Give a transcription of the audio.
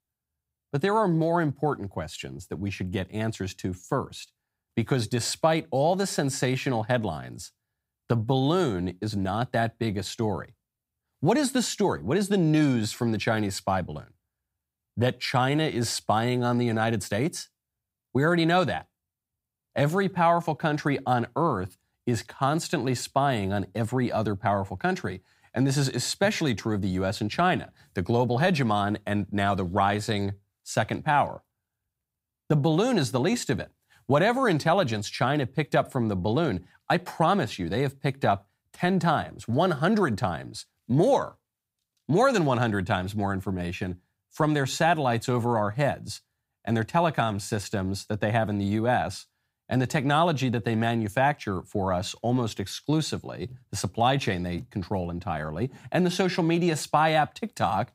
But there are more important questions that we should get answers to first. Because despite all the sensational headlines, the balloon is not that big a story. What is the story? What is the news from the Chinese spy balloon? That China is spying on the United States? We already know that. Every powerful country on Earth is constantly spying on every other powerful country. And this is especially true of the U.S. and China, the global hegemon and now the rising second power. The balloon is the least of it. Whatever intelligence China picked up from the balloon, I promise you they have picked up 10 times, 100 times more, more than 100 times more information from their satellites over our heads and their telecom systems that they have in the U.S. And the technology that they manufacture for us almost exclusively, the supply chain they control entirely, and the social media spy app TikTok